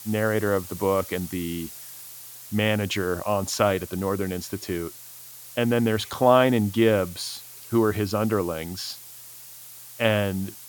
narrator of the book, and the manager on site at the Northern Institute. And then there's Klein and Gibbs, who are his underlings. And